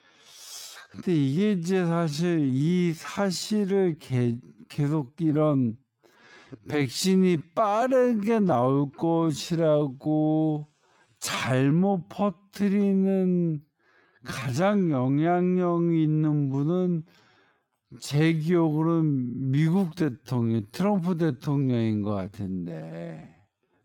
근데 이게 이제 사실 이 사실을 게, 계속 이런 백신이 빠르게 나올 것이라고 잘못 퍼트리는 가장 영향력이 있는 분은 제 기억으로는 미국 대통령, 트럼프 대통령인 것 같은데.